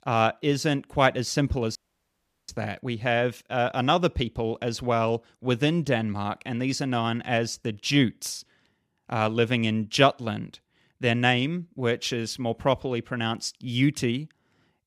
isn't quite as simple as that. we have uh, another people as well within denmark, and these are known as the jutes, uh, living in jutland. their name, which is more properly pronounced yuti,